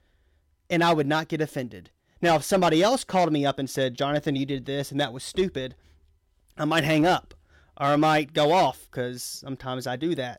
And I would not get offended. Now if somebody else called me up and said, "Jonathan, you did this and that was stupid." I might hang up. Or I might go off because sometimes I do